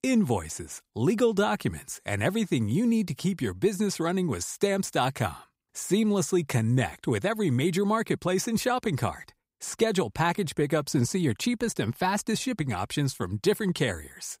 invoices, legal documents, and everything you need to keep your business running with Stamps.com seamlessly connect with every major marketplace and shopping cart. Schedule package pickups and see your cheapest and fastest shipping options from different carriers.